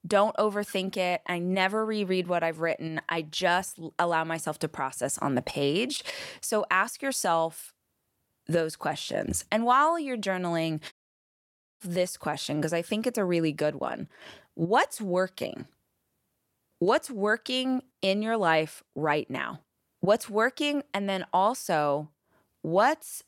don't overthink it. I never reread what I've written. I just allow myself to process on the page. So ask yourself those questions. And while you're journaling, yourself this question, because I think it's a really good one. What's working? What's working in your life right now? What's working? And then also, What's